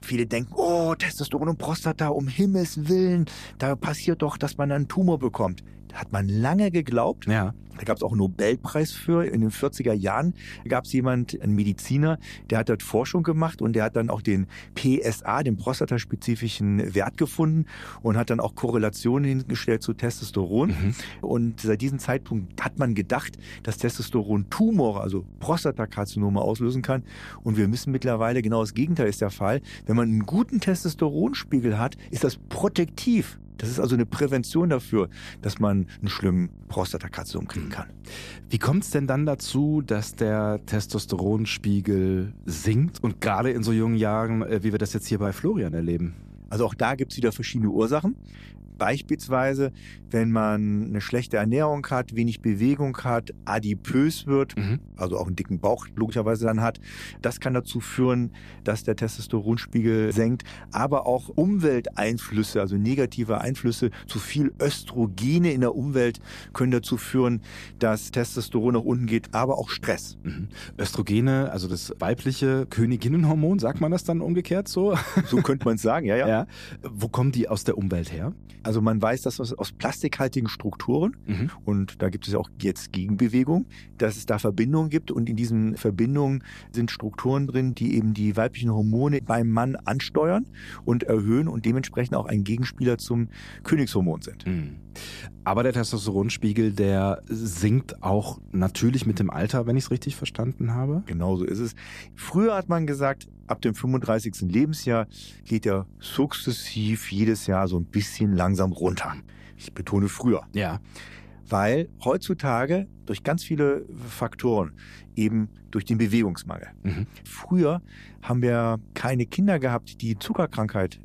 Viele denken, oh, Testosteron und Prostata, um Himmels Willen. Da passiert doch, dass man einen Tumor bekommt. Hat man lange geglaubt. Ja. Da gab es auch einen Nobelpreis für. In den 40er Jahren gab es jemanden, einen Mediziner, der hat dort Forschung gemacht und der hat dann auch den PSA, den Prostataspezifischen Wert gefunden und hat dann auch Korrelationen hingestellt zu Testosteron. Mhm. Und seit diesem Zeitpunkt hat man gedacht, dass Testosteron-Tumore, also Prostatakarzinome auslösen kann. Und wir müssen mittlerweile genau das Gegenteil ist der Fall. Wenn man einen guten Testosteronspiegel hat, ist das protektiv. Das ist also eine Prävention dafür, dass man einen schlimmen Prostatakarzinom kriegen kann. Wie kommt es denn dann dazu, dass der Testosteronspiegel sinkt und gerade in so jungen Jahren, wie wir das jetzt hier bei Florian erleben? Also auch da gibt es wieder verschiedene Ursachen. Beispielsweise, wenn man eine schlechte Ernährung hat, wenig Bewegung hat, adipös wird, mhm. also auch einen dicken Bauch logischerweise dann hat, das kann dazu führen, dass der Testosteronspiegel mhm. senkt, aber auch Umwelteinflüsse, also negative Einflüsse, zu viel Östrogene in der Umwelt können dazu führen, dass Testosteron nach unten geht, aber auch Stress. Mhm. Östrogene, also das weibliche Königinnenhormon, sagt man das dann umgekehrt so? So könnte man es sagen, ja, ja, ja. Wo kommen die aus der Umwelt her? Also man weiß, dass was aus plastikhaltigen Strukturen, mhm. und da gibt es ja auch jetzt Gegenbewegung, dass es da Verbindungen gibt und in diesen Verbindungen sind Strukturen drin, die eben die weiblichen Hormone beim Mann ansteuern und erhöhen und dementsprechend auch ein Gegenspieler zum Königshormon sind. Mhm. Aber der Testosteronspiegel, der sinkt auch natürlich mit dem Alter, wenn ich es richtig verstanden habe. Genau so ist es. Früher hat man gesagt... Ab dem 35. Lebensjahr geht er sukzessiv jedes Jahr so ein bisschen langsam runter. Ich betone früher. Ja. Weil heutzutage durch ganz viele Faktoren eben durch den Bewegungsmangel. Mhm. Früher haben wir keine Kinder gehabt, die Zuckerkrankheit